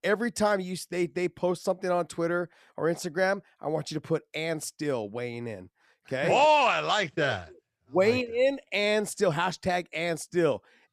Every time you they they post something on Twitter or Instagram, I want you to put and still weighing in. Okay. Oh, I like that. Like weighing in and still hashtag and still.